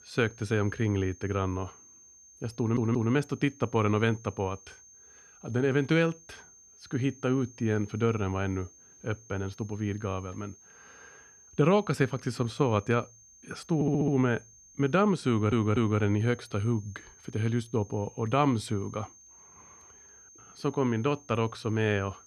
sökte sig omkring lite grann. Och jag stod mest och tittade på den och väntade på att, att den eventuellt skulle hitta ut igen för dörren var ännu öppen, den stod på vidgavel men Det råkade sig faktiskt som så att jag stod med, med dammsugaren i högsta hugg för att jag höll just då på att dammsuga. Så kom min dotter också med och